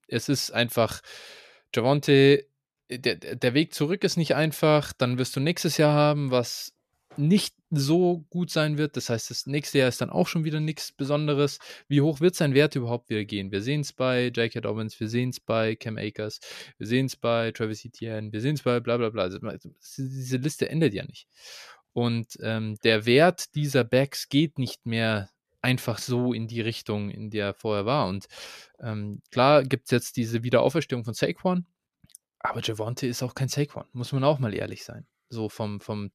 es ist einfach, Javante, der, der Weg zurück ist nicht einfach. Dann wirst du nächstes Jahr haben, was nicht so gut sein wird. Das heißt, das nächste Jahr ist dann auch schon wieder nichts Besonderes. Wie hoch wird sein Wert überhaupt wieder gehen? Wir sehen es bei J.K. Dobbins, wir sehen es bei Cam Akers, wir sehen es bei Travis Etienne, wir sehen es bei bla bla bla. Also, diese Liste endet ja nicht. Und ähm, der Wert dieser Bags geht nicht mehr. Einfach so in die Richtung, in der er vorher war. Und ähm, klar gibt es jetzt diese Wiederauferstehung von Saquon, aber javonte ist auch kein Saquon. Muss man auch mal ehrlich sein. So vom, vom